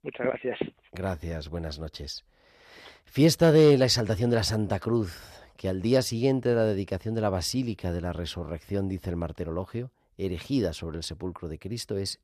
Muchas gracias. Gracias, buenas noches. Fiesta de la Exaltación de la Santa Cruz. Que al día siguiente de la dedicación de la Basílica de la Resurrección, dice el martirologio, erigida sobre el sepulcro de Cristo, es